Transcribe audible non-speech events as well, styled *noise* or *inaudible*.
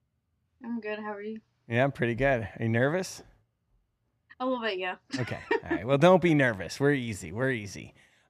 I'm good. How are you? Yeah, I'm pretty good. Are You nervous? A little bit, yeah. *laughs* okay. All right. Well, don't be nervous. We're easy. We're easy.